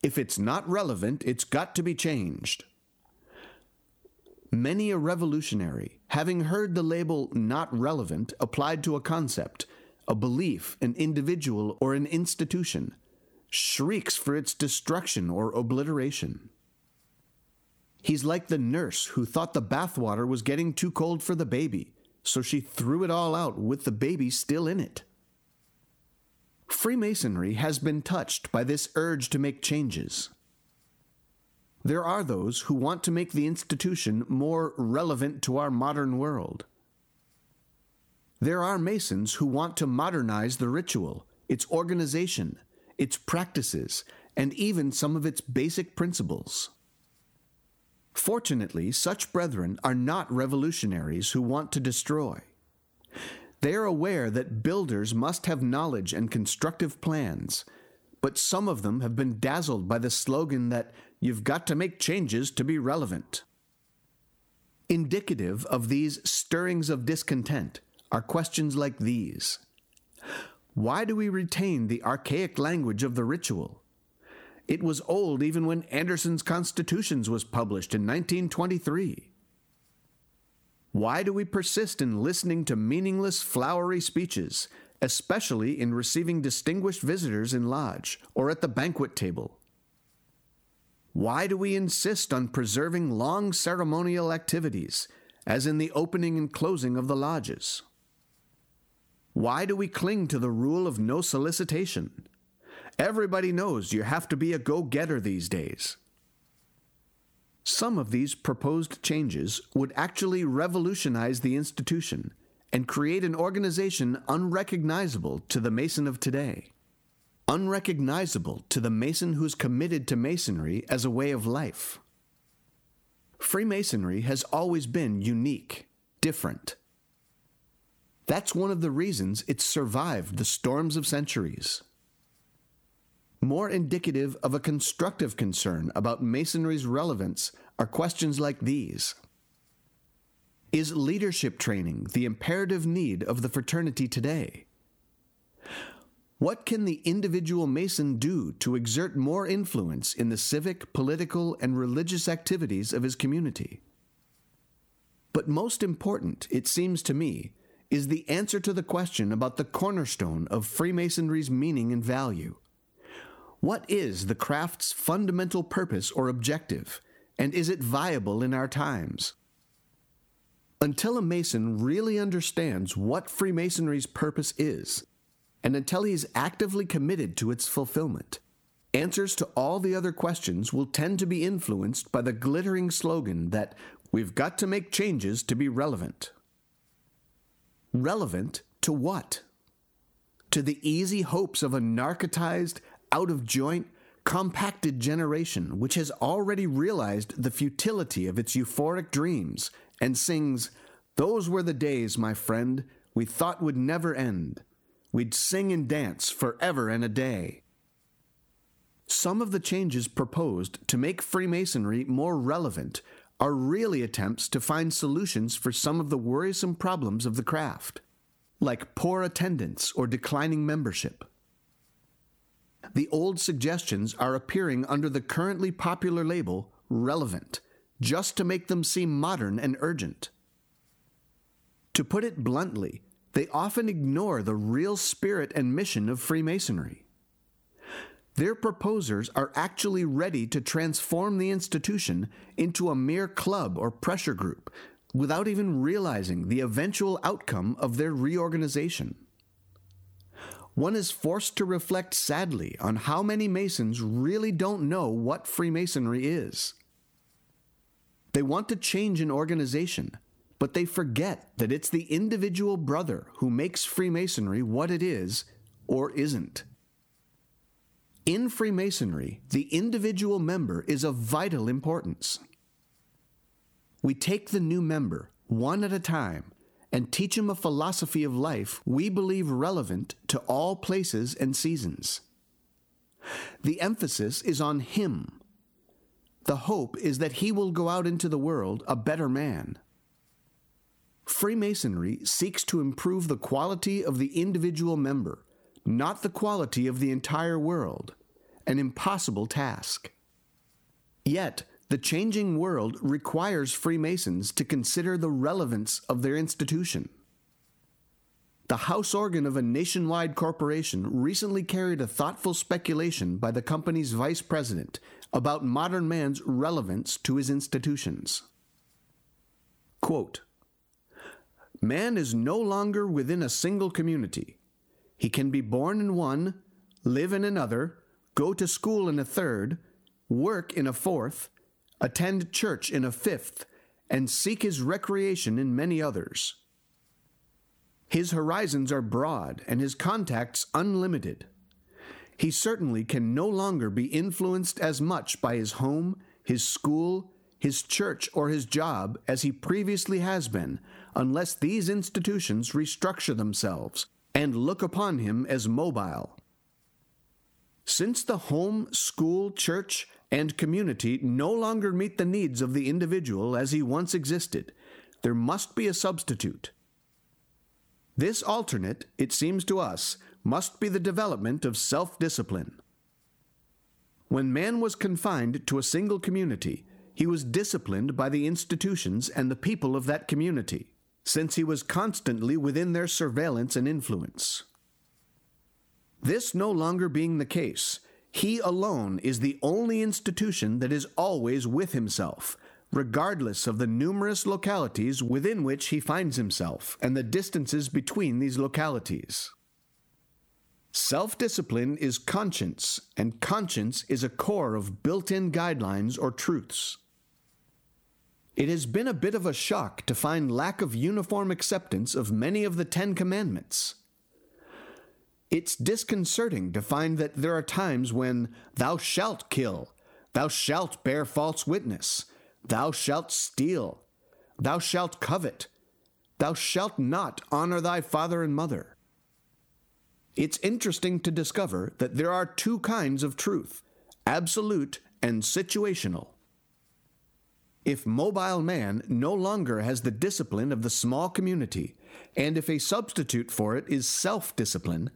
if it's not relevant, it's got to be changed. Many a revolutionary, having heard the label not relevant applied to a concept, a belief, an individual, or an institution, shrieks for its destruction or obliteration. He's like the nurse who thought the bathwater was getting too cold for the baby, so she threw it all out with the baby still in it. Freemasonry has been touched by this urge to make changes. There are those who want to make the institution more relevant to our modern world. There are Masons who want to modernize the ritual, its organization, its practices, and even some of its basic principles. Fortunately, such brethren are not revolutionaries who want to destroy. They are aware that builders must have knowledge and constructive plans, but some of them have been dazzled by the slogan that, You've got to make changes to be relevant. Indicative of these stirrings of discontent are questions like these Why do we retain the archaic language of the ritual? It was old even when Anderson's Constitutions was published in 1923. Why do we persist in listening to meaningless, flowery speeches, especially in receiving distinguished visitors in lodge or at the banquet table? Why do we insist on preserving long ceremonial activities, as in the opening and closing of the lodges? Why do we cling to the rule of no solicitation? Everybody knows you have to be a go getter these days. Some of these proposed changes would actually revolutionize the institution and create an organization unrecognizable to the mason of today. Unrecognizable to the Mason who's committed to Masonry as a way of life. Freemasonry has always been unique, different. That's one of the reasons it's survived the storms of centuries. More indicative of a constructive concern about Masonry's relevance are questions like these Is leadership training the imperative need of the fraternity today? What can the individual Mason do to exert more influence in the civic, political, and religious activities of his community? But most important, it seems to me, is the answer to the question about the cornerstone of Freemasonry's meaning and value. What is the craft's fundamental purpose or objective, and is it viable in our times? Until a Mason really understands what Freemasonry's purpose is, and until he is actively committed to its fulfillment answers to all the other questions will tend to be influenced by the glittering slogan that we've got to make changes to be relevant. relevant to what to the easy hopes of a narcotized out of joint compacted generation which has already realized the futility of its euphoric dreams and sings those were the days my friend we thought would never end. We'd sing and dance forever and a day. Some of the changes proposed to make Freemasonry more relevant are really attempts to find solutions for some of the worrisome problems of the craft, like poor attendance or declining membership. The old suggestions are appearing under the currently popular label, relevant, just to make them seem modern and urgent. To put it bluntly, they often ignore the real spirit and mission of Freemasonry. Their proposers are actually ready to transform the institution into a mere club or pressure group without even realizing the eventual outcome of their reorganization. One is forced to reflect sadly on how many Masons really don't know what Freemasonry is. They want to change an organization. But they forget that it's the individual brother who makes Freemasonry what it is or isn't. In Freemasonry, the individual member is of vital importance. We take the new member, one at a time, and teach him a philosophy of life we believe relevant to all places and seasons. The emphasis is on him. The hope is that he will go out into the world a better man. Freemasonry seeks to improve the quality of the individual member, not the quality of the entire world, an impossible task. Yet, the changing world requires Freemasons to consider the relevance of their institution. The house organ of a nationwide corporation recently carried a thoughtful speculation by the company's vice president about modern man's relevance to his institutions. Quote, Man is no longer within a single community. He can be born in one, live in another, go to school in a third, work in a fourth, attend church in a fifth, and seek his recreation in many others. His horizons are broad and his contacts unlimited. He certainly can no longer be influenced as much by his home, his school, his church, or his job as he previously has been. Unless these institutions restructure themselves and look upon him as mobile. Since the home, school, church, and community no longer meet the needs of the individual as he once existed, there must be a substitute. This alternate, it seems to us, must be the development of self discipline. When man was confined to a single community, he was disciplined by the institutions and the people of that community. Since he was constantly within their surveillance and influence. This no longer being the case, he alone is the only institution that is always with himself, regardless of the numerous localities within which he finds himself and the distances between these localities. Self discipline is conscience, and conscience is a core of built in guidelines or truths. It has been a bit of a shock to find lack of uniform acceptance of many of the Ten Commandments. It's disconcerting to find that there are times when thou shalt kill, thou shalt bear false witness, thou shalt steal, thou shalt covet, thou shalt not honor thy father and mother. It's interesting to discover that there are two kinds of truth absolute and situational. If mobile man no longer has the discipline of the small community, and if a substitute for it is self discipline,